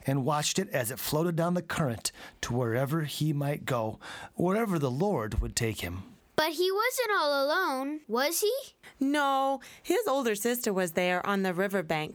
and watched it as it floated down the current to wherever he might go, wherever the Lord would take him but he wasn't all alone was he no his older sister was there on the river bank